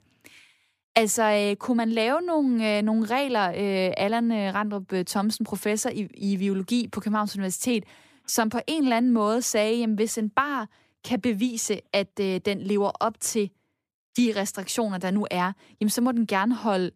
Altså kunne man lave nogle, nogle regler altså Randrup Thomsen professor i, i biologi på Københavns Universitet som på en eller anden måde sagde, at hvis en bar kan bevise at den lever op til de restriktioner der nu er, jamen så må den gerne hold